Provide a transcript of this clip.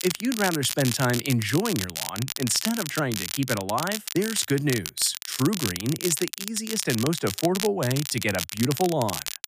if you'd rather spend time enjoying your lawn instead of trying to keep it alive, there's good news. True Green is the easiest and most affordable way to get a beautiful lawn